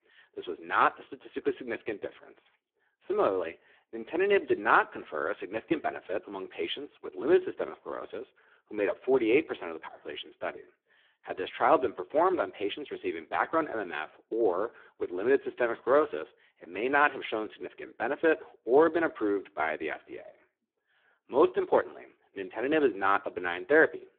This was not a statistically significant difference. Similarly, Nintendib did not confer a significant benefit among patients with limited systemic sclerosis, who made up 48% of the population studied. Had this trial been performed on patients receiving background MMF or with limited systemic sclerosis, it may not have shown significant benefit or been approved by the FDA. Most importantly, nintedanib is not a benign therapy.